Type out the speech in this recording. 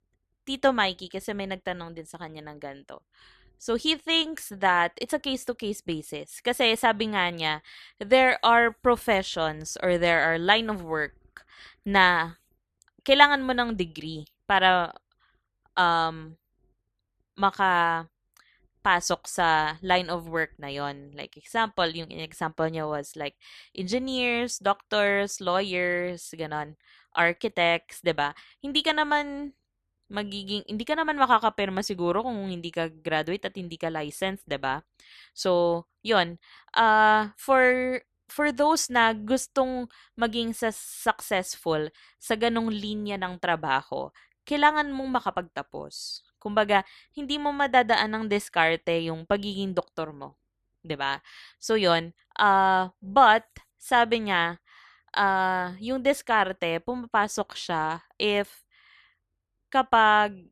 Tito Mikey kasi may nagtanong din sa kanya ng ganito. So he thinks that it's a case to case basis. Kasi sabi nga niya, there are professions or there are line of work na kailangan mo ng degree para um maka pasok sa line of work na yon. Like example, yung example niya was like engineers, doctors, lawyers, ganon, architects, 'di ba? Hindi ka naman magiging hindi ka naman makakapirma siguro kung hindi ka graduate at hindi ka licensed, 'di ba? So, 'yun. Uh, for for those na gustong maging sa successful sa ganong linya ng trabaho, kailangan mong makapagtapos. Kumbaga, hindi mo madadaan ng diskarte yung pagiging doktor mo. ba? Diba? So, yun. Uh, but, sabi niya, uh, yung diskarte, pumapasok siya if kapag